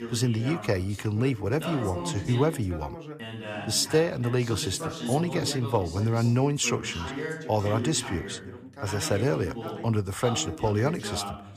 because in the UK you can leave whatever you want to whoever you want. The state and the legal system only gets involved when there are no instructions or there are disputes as I said earlier. Under the French Napoleonic system,